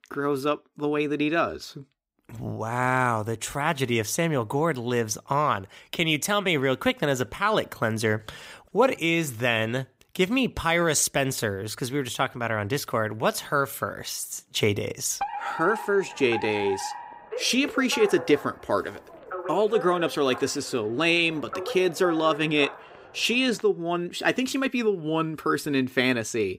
grows up the way that he does. Wow, the tragedy of Samuel Gord lives on. Can you tell me real quick then as a palate cleanser, what is then? Give me Pyra Spencers cuz we were just talking about her on Discord. What's her first J-days? Her first J-days. She appreciates a different part of it. All the grown-ups are like this is so lame, but the kids are loving it. She is the one I think she might be the one person in fantasy